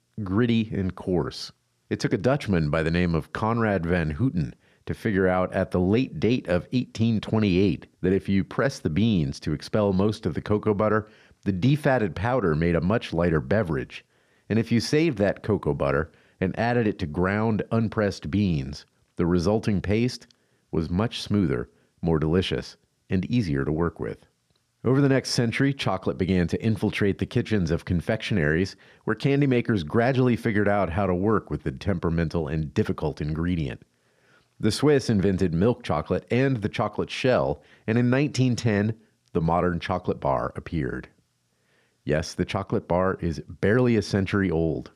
gritty and coarse. It took a Dutchman by the name of Conrad van Houten to figure out at the late date of 1828 that if you pressed the beans to expel most of the cocoa butter, the defatted powder made a much lighter beverage. And if you saved that cocoa butter and added it to ground unpressed beans, the resulting paste was much smoother, more delicious. And easier to work with. Over the next century, chocolate began to infiltrate the kitchens of confectionaries, where candy makers gradually figured out how to work with the temperamental and difficult ingredient. The Swiss invented milk chocolate and the chocolate shell, and in 1910, the modern chocolate bar appeared. Yes, the chocolate bar is barely a century old.